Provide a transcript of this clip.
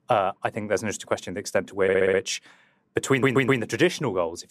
uh, I think there's an interesting question the extent to which. Between the traditional goals, if